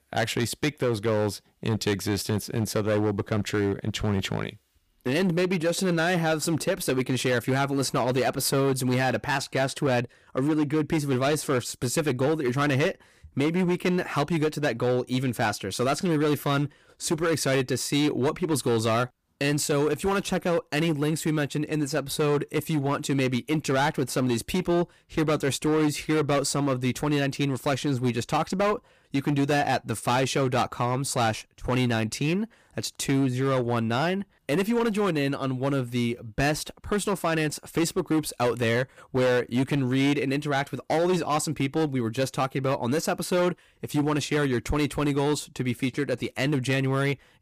actually speak those goals into existence. And so they will become true in 2020. And maybe Justin and I have some tips that we can share. If you haven't listened to all the episodes and we had a past guest who had a really good piece of advice for a specific goal that you're trying to hit, maybe we can help you get to that goal even faster. So that's going to be really fun. Super excited to see what people's goals are. And so if you want to check out any links we mentioned in this episode, if you want to maybe interact with some of these people, hear about their stories, hear about some of the 2019 reflections we just talked about. You can do that at thefyshow.com slash 2019 that's 2019 and if you want to join in on one of the best personal finance facebook groups out there where you can read and interact with all these awesome people we were just talking about on this episode if you want to share your 2020 goals to be featured at the end of january